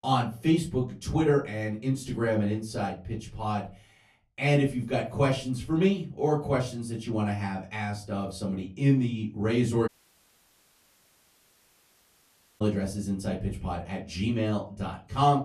on Facebook, Twitter, and Instagram at Inside Pitch Pod. And if you've got questions for me or questions that you want to have asked of somebody in the raise organization email address is insidepitchpod at gmail.com.